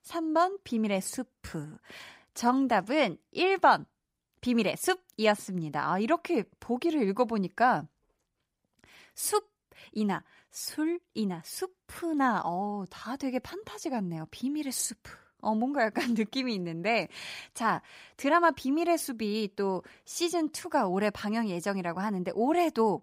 3번 비밀의 수프 정답은 1번 비밀의 숲이었습니다. 아 이렇게 보기를 읽어 보니까 숲이나 술이나 숲프나 어다 되게 판타지 같네요. 비밀의 숲. 어 뭔가 약간 느낌이 있는데 자, 드라마 비밀의 숲이 또 시즌 2가 올해 방영 예정이라고 하는데 올해도